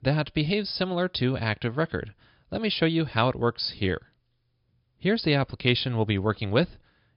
that behaves similar to Active Record. Let me show you how it works here. Here's the application we'll be working with